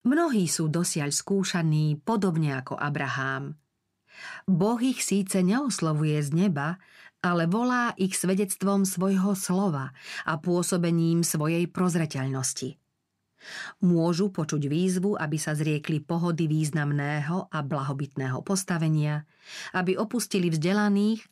Mnohí sú dosiaľ skúšaní, podobne ako Abrahám. Boh ich síce neoslovuje z neba, ale volá ich svedectvom svojho slova a pôsobením svojej prozreteľnosti. Môžu počuť výzvu, aby sa zriekli pohody významného a blahobytného postavenia, aby opustili vzdelaných